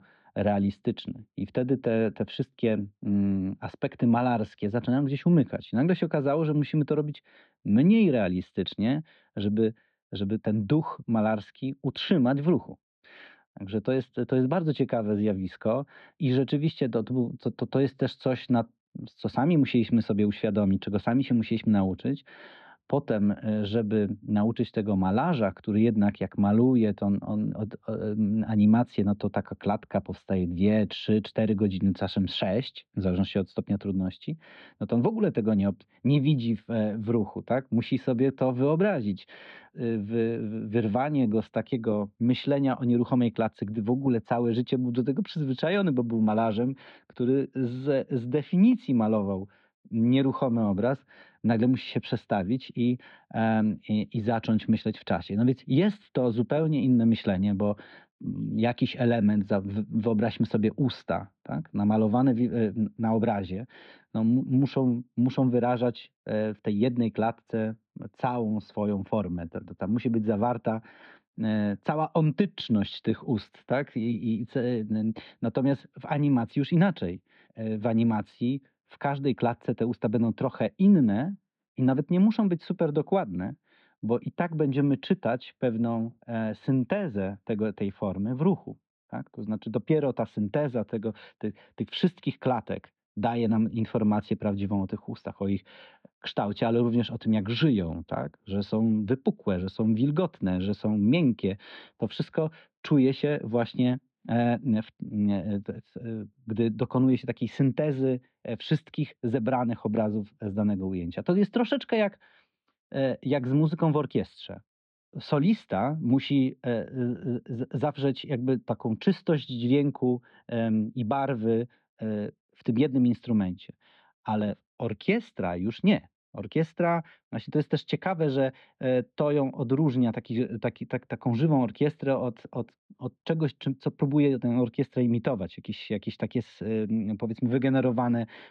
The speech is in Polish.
Realistyczny. I wtedy te, te wszystkie aspekty malarskie zaczynają gdzieś umykać. I nagle się okazało, że musimy to robić mniej realistycznie, żeby, żeby ten duch malarski utrzymać w ruchu. Także to jest, to jest bardzo ciekawe zjawisko. I rzeczywiście, to, to, to, to jest też coś, nad, co sami musieliśmy sobie uświadomić, czego sami się musieliśmy nauczyć, Potem, żeby nauczyć tego malarza, który jednak, jak maluje tę on, on, on, on, animację, no to taka klatka powstaje 2, 3, 4 godziny, czasem 6, w zależności od stopnia trudności, no to on w ogóle tego nie, ob- nie widzi w, w ruchu, tak? Musi sobie to wyobrazić. Wy, wyrwanie go z takiego myślenia o nieruchomej klatce, gdy w ogóle całe życie był do tego przyzwyczajony, bo był malarzem, który z, z definicji malował. Nieruchomy obraz, nagle musi się przestawić i, i, i zacząć myśleć w czasie. No więc jest to zupełnie inne myślenie, bo jakiś element, wyobraźmy sobie usta, tak, namalowane w, na obrazie, no, muszą, muszą wyrażać w tej jednej klatce całą swoją formę. Tam musi być zawarta cała ontyczność tych ust. Tak? I, i, natomiast w animacji już inaczej. W animacji. W każdej klatce te usta będą trochę inne i nawet nie muszą być super dokładne, bo i tak będziemy czytać pewną e, syntezę tego, tej formy w ruchu. Tak? To znaczy, dopiero ta synteza tego, ty, tych wszystkich klatek daje nam informację prawdziwą o tych ustach, o ich kształcie, ale również o tym, jak żyją: tak? że są wypukłe, że są wilgotne, że są miękkie. To wszystko czuje się właśnie. Gdy dokonuje się takiej syntezy wszystkich zebranych obrazów z danego ujęcia, to jest troszeczkę jak, jak z muzyką w orkiestrze. Solista musi zawrzeć jakby taką czystość dźwięku i barwy w tym jednym instrumencie, ale orkiestra już nie. Orkiestra, właśnie to jest też ciekawe, że to ją odróżnia, taki, taki, tak, taką żywą orkiestrę, od, od, od czegoś, czym, co próbuje tę orkiestrę imitować, jakieś, jakieś takie, powiedzmy, wygenerowane